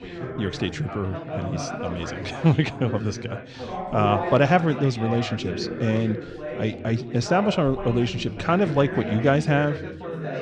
New York State Trooper, and he's amazing. like, I love this guy. Uh, but I have re- those relationships, and I, I established a relationship kind of like what you guys have.